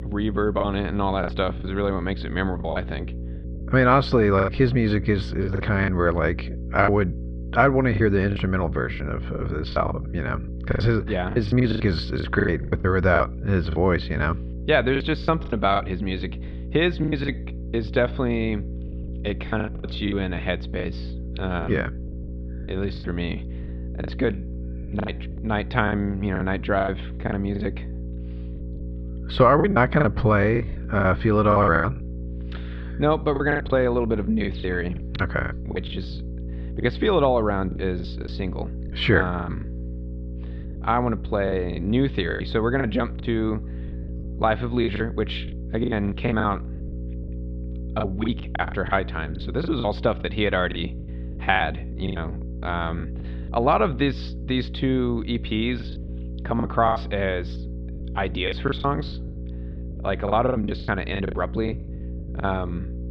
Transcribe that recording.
Reverb on it and all that stuff is really what makes it memorable. I think. I mean, honestly, like his music is is the kind where like I would I'd want to hear the instrumental version of of this album, you know, because his yeah. his music is is great with or without his voice, you know. Yeah, there's just something about his music. His music is definitely it kind of puts you in a headspace. Um, yeah, at least for me, it's good night nighttime you know night drive kind of music. So, are we not gonna play uh, "Feel It All Around"? No, but we're gonna play a little bit of New Theory. Okay, which is because "Feel It All Around" is a single. Sure. Um, I want to play New Theory, so we're gonna jump to Life of Leisure, which again came out a week after High Times. So this was all stuff that he had already had. You know, um, a lot of these these two EPs come across as. Ideas for songs like a lot of them just kind of end abruptly. Um,